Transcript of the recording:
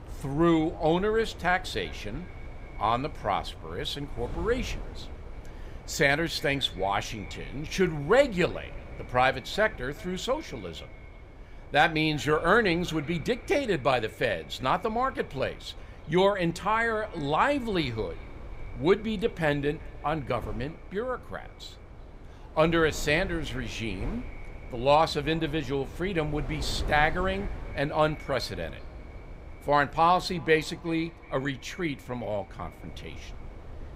through onerous taxation on the prosperous and corporations. Sanders thinks Washington should regulate the private sector through socialism. That means your earnings would be dictated by the feds, not the marketplace. Your entire livelihood would be dependent on government bureaucrats. Under a Sanders regime, the loss of individual freedom would be staggering and unprecedented. Foreign policy basically a retreat from all confrontation.